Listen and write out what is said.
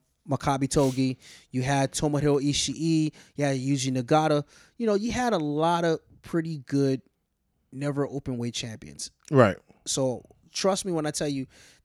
Makabi Togi, you had Tomohiro Ishii, yeah, Yuji Nagata. You know, you had a lot of pretty good never open weight champions. Right. So, trust me when I tell you,